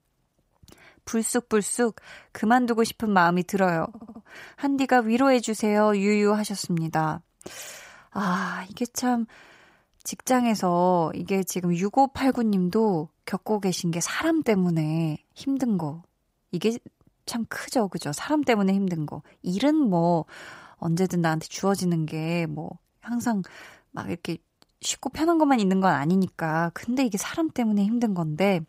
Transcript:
불쑥불쑥 그만두고 싶은 마음이 들어요. 한디가 위로해주세요. 유유하셨습니다. 아, 이게 참, 직장에서 이게 지금 6589 님도 겪고 계신 게 사람 때문에 힘든 거. 이게 참 크죠. 그죠? 사람 때문에 힘든 거. 일은 뭐, 언제든 나한테 주어지는 게 뭐, 항상 막 이렇게 쉽고 편한 것만 있는 건 아니니까, 근데 이게 사람 때문에 힘든 건데,